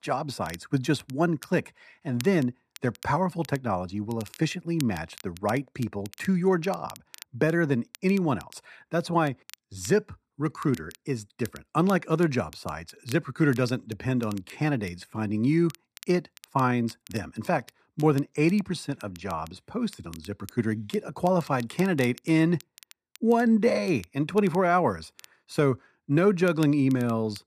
job sites with just one click, and then their powerful technology will efficiently match the right people to your job. Better than anyone else. That's why Zip Recruiter is different. Unlike other job sites, Zip Recruiter doesn't depend on candidates finding you, it finds them. In fact, more than 80% of jobs posted on Zip Recruiter get a qualified candidate in one day, in 24 hours. So no juggling emails,